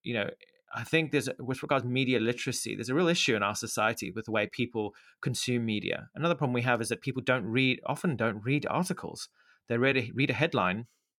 you know, I think there's, with regards to media literacy, there's a real issue in our society with the way people consume media. Another problem we have is that people don't read, often don't read articles. They read a, read a headline